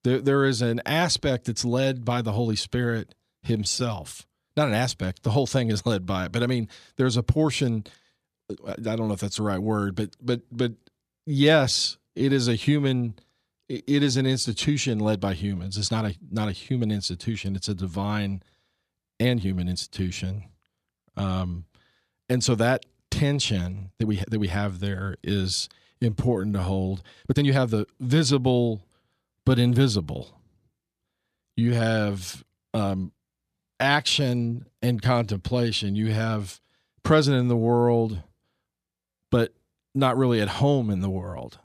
There, there is an aspect that's led by the Holy Spirit himself. Not an aspect. The whole thing is led by it. But, I mean, there's a portion – I don't know if that's the right word, but, but, but yes, it is a human – it is an institution led by humans it's not a not a human institution it's a divine and human institution um, and so that tension that we ha- that we have there is important to hold but then you have the visible but invisible you have um, action and contemplation you have present in the world but not really at home in the world